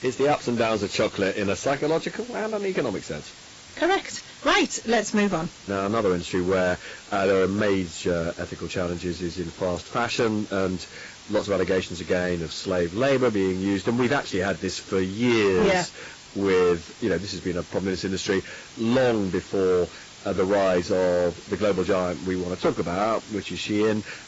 It's the ups and downs of chocolate in a psychological and an economic sense. Correct. Right. Let's move on. Now, another industry where uh, there are major ethical challenges is in fast fashion and lots of allegations again of slave labor being used. And we've actually had this for years yeah. with, you know, this has been a problem in this industry long before uh, the rise of the global giant we want to talk about, which is Xi'an,